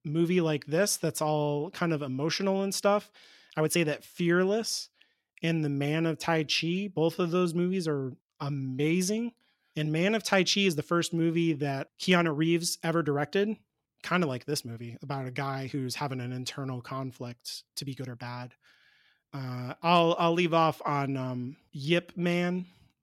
movie like this that's all kind of emotional and stuff, I would say that Fearless and The Man of Tai Chi, both of those movies are amazing. And Man of Tai Chi is the first movie that Keanu Reeves ever directed, kind of like this movie about a guy who's having an internal conflict to be good or bad. Uh, I'll, I'll leave off on um, Yip Man,